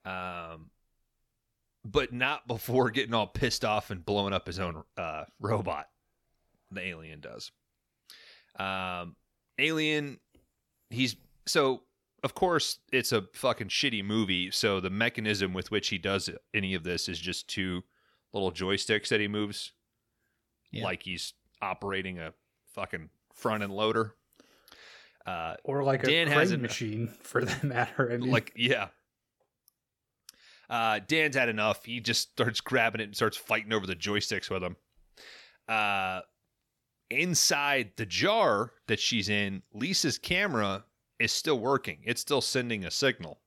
but not before getting all pissed off and blowing up his own uh, robot. The alien does. Um, alien he's. So of course it's a fucking shitty movie. So the mechanism with which he does any of this is just two little joysticks that he moves. Yeah. Like he's operating a fucking front end loader, uh, or like Dan a has machine for that matter. I and mean. like, yeah, uh, Dan's had enough. He just starts grabbing it and starts fighting over the joysticks with him. Uh, Inside the jar that she's in, Lisa's camera is still working. It's still sending a signal.